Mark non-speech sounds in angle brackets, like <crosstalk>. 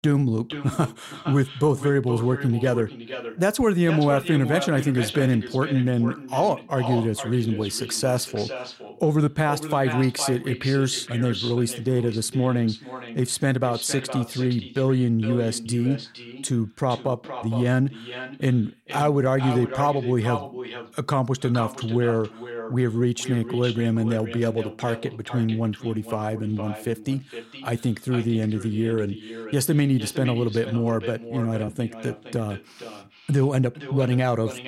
Doom loop <laughs> with both variables working together. That's where the MOF intervention, I think, has been important, and I'll argue that it's reasonably successful. Over the past five weeks, it appears, and they've released the data this morning, they've spent about 63 billion USD to prop up the yen. And I would argue they probably have accomplished enough to where. We have reached an equilibrium and they'll be able to park it between 145 and 150, I think, through the end of the year. And yes, they may need to spend a little bit more, but you know I don't think that uh, they'll end up running out of